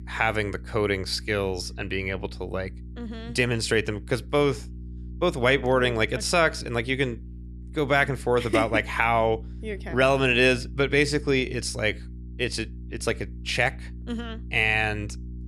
having the coding skills and being able to like mm-hmm. demonstrate them because both both whiteboarding like it sucks and like you can go back and forth about like how relevant it is but basically it's like it's a it's like a check mm-hmm. and